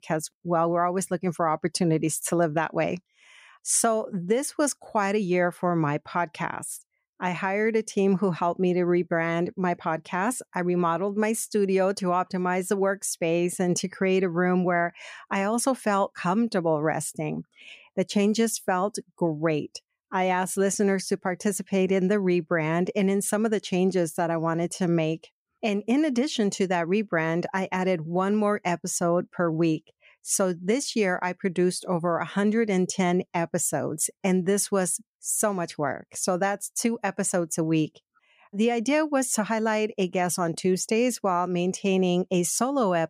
well, we're always looking for opportunities to live that way. So this was quite a year for my podcast. I hired a team who helped me to rebrand my podcast. I remodeled my studio to optimize the workspace and to create a room where I also felt comfortable resting. The changes felt great. I asked listeners to participate in the rebrand and in some of the changes that I wanted to make. And in addition to that rebrand, I added one more episode per week. So this year I produced over 110 episodes and this was so much work. So that's two episodes a week. The idea was to highlight a guest on Tuesdays while maintaining a solo